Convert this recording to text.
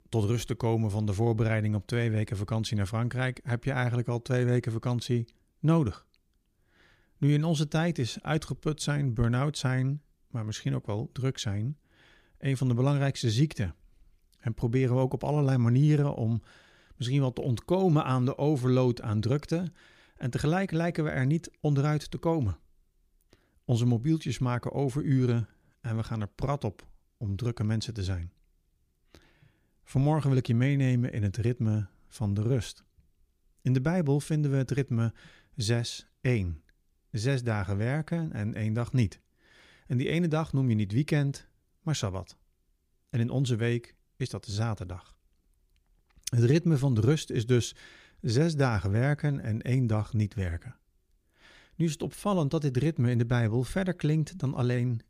tot rust te komen van de voorbereiding op twee weken vakantie naar Frankrijk... heb je eigenlijk al twee weken vakantie nodig. Nu in onze tijd is uitgeput zijn, burn-out zijn, maar misschien ook wel druk zijn... een van de belangrijkste ziekten. En proberen we ook op allerlei manieren om misschien wel te ontkomen aan de overload aan drukte... en tegelijk lijken we er niet onderuit te komen... Onze mobieltjes maken overuren en we gaan er prat op om drukke mensen te zijn. Vanmorgen wil ik je meenemen in het ritme van de rust. In de Bijbel vinden we het ritme 6-1. Zes dagen werken en één dag niet. En die ene dag noem je niet weekend, maar sabbat. En in onze week is dat de zaterdag. Het ritme van de rust is dus zes dagen werken en één dag niet werken. Nu is het opvallend dat dit ritme in de Bijbel verder klinkt dan alleen